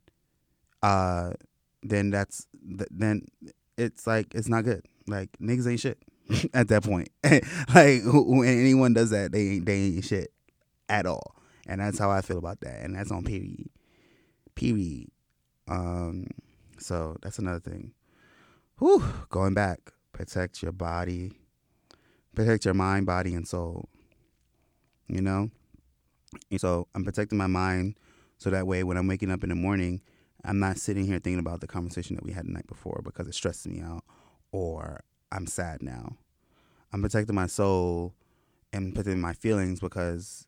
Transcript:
uh, then that's then it's like it's not good. Like niggas ain't shit at that point. like when anyone does that, they ain't they ain't shit at all. And that's how I feel about that. And that's on period. Period um so that's another thing whew going back protect your body protect your mind body and soul you know And so i'm protecting my mind so that way when i'm waking up in the morning i'm not sitting here thinking about the conversation that we had the night before because it stressed me out or i'm sad now i'm protecting my soul and putting my feelings because